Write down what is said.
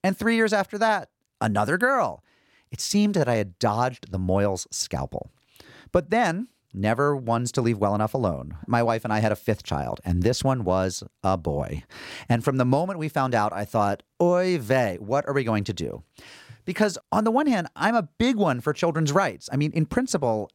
and three years after that, another girl. It seemed that I had dodged the Moyle's scalpel. But then, never ones to leave well enough alone, my wife and I had a fifth child, and this one was a boy. And from the moment we found out, I thought, oy vey, what are we going to do? Because on the one hand, I'm a big one for children's rights. I mean, in principle,